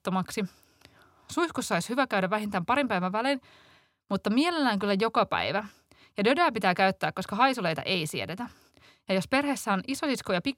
Suihkussa olisi hyvä käydä vähintään parin päivän välein, mutta mielellään kyllä joka päivä. Ja dödää pitää käyttää, koska haisuleita ei siedetä. Ja jos perheessä on isosisko ja